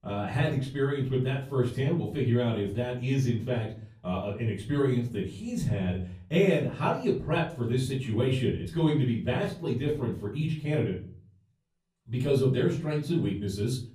uh, had experience with that firsthand. We'll figure out if that is, in fact, uh, an experience that he's had. And how do you prep for this situation? It's going to be vastly different for each candidate because of their strengths and weaknesses.